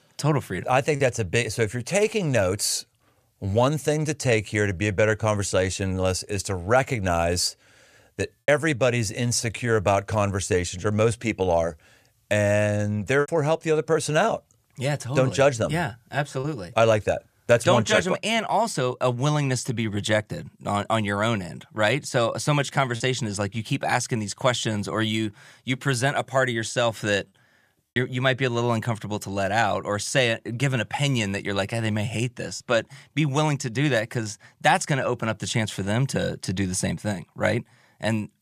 Total freedom. I think that's a big so if you're taking notes, one thing to take here to be a better conversationalist is to recognize that everybody's insecure about conversations, or most people are, and therefore help the other person out. Yeah, totally. Don't judge them. Yeah, absolutely. I like that. That's don't one judge them part. and also a willingness to be rejected on, on your own end, right? So so much conversation is like you keep asking these questions or you you present a part of yourself that you're, you might be a little uncomfortable to let out or say give an opinion that you're like oh, they may hate this, but be willing to do that because that's going to open up the chance for them to to do the same thing, right? And